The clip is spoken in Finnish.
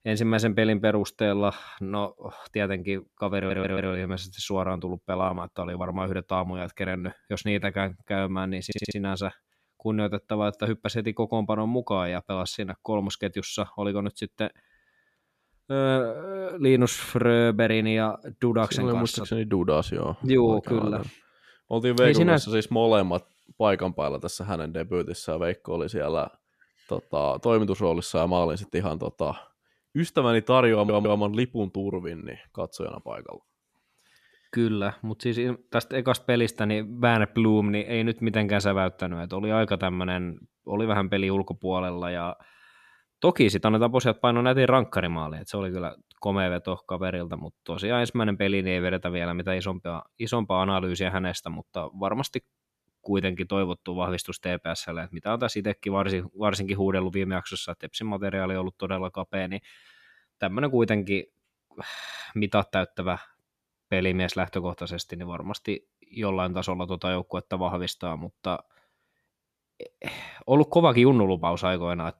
ensimmäisen pelin perusteella, no tietenkin kaveri oli ilmeisesti suoraan tullut pelaamaan, että oli varmaan yhdet aamuja, jos niitäkään käymään, niin sinänsä kunnioitettava, että hyppäsi heti kokoonpanon mukaan ja pelasi siinä kolmosketjussa, oliko nyt sitten äh, Linus Fröberin ja Dudaksen Sillä kanssa. Silloin Dudas, joo. Joo, kyllä. Oltiin Hei, sinä... siis molemmat paikan päällä tässä hänen debyytissään. Veikko oli siellä tota, toimitusroolissa ja mä olin sitten ihan tota, ystäväni tarjoaman lipun turvin niin katsojana paikalla. Kyllä, mutta siis tästä ekasta pelistä, niin Van Bloom niin ei nyt mitenkään sä oli aika tämmöinen, oli vähän peli ulkopuolella ja toki sitten annetaan ne tapoja, että paino nätin rankkarimaaliin, että se oli kyllä komea veto kaverilta, mutta tosiaan ensimmäinen peli niin ei vedetä vielä mitä isompaa, isompaa analyysiä hänestä, mutta varmasti kuitenkin toivottu vahvistus tps että mitä on tässä itsekin varsinkin huudellut viime jaksossa, että Tepsin materiaali on ollut todella kapea, niin tämmöinen kuitenkin mitä täyttävä pelimies lähtökohtaisesti, niin varmasti jollain tasolla tuota joukkuetta vahvistaa, mutta ollut kovakin junnulupaus aikoinaan,